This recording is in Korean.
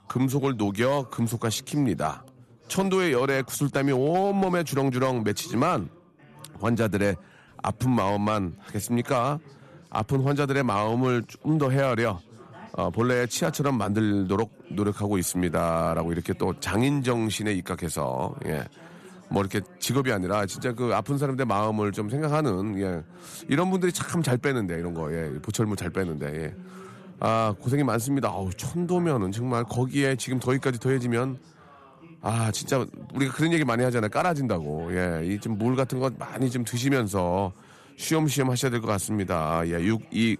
금속을 녹여 금속화 시킵니다. 천도의 열에 구슬땀이 온몸에 주렁주렁 맺히지만 환자들의 아픈 마음만 하겠습니까? 아픈 환자들의 마음을 좀더 헤아려. 어, 본래의 치아처럼 만들도록 노력하고 있습니다. 라고 이렇게 또 장인정신에 입각해서, 예. 뭐 이렇게 직업이 아니라 진짜 그 아픈 사람들의 마음을 좀 생각하는, 예. 이런 분들이 참잘 빼는데, 이런 거, 예. 보철물 잘 빼는데, 예. 아, 고생이 많습니다. 어우, 천도면은 정말 거기에 지금 더위까지 더해지면, 아, 진짜 우리가 그런 얘기 많이 하잖아요. 깔아진다고. 예. 이지물 같은 거 많이 좀 드시면서 쉬엄쉬엄 하셔야 될것 같습니다. 아,